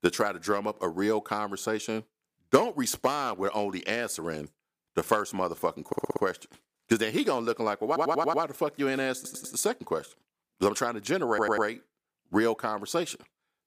to try to drum up a real conversation, don't respond with only answering the first motherfucking question, because then he gonna look like, well, why the fuck you ain't ask the second question? Because I'm trying to generate real conversation.